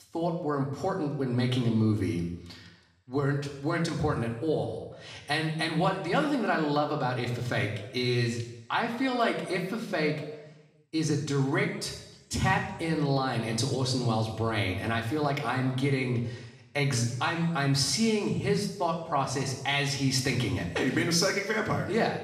thought were important when making a movie weren't weren't important at all. And and what the other thing that I love about If for Fake is I feel like If for Fake is a direct tap in line into Orson Welles' brain, and I feel like I'm getting. Ex- I'm I'm seeing his thought process as he's thinking it. Hey, you're being a psychic vampire. Yeah,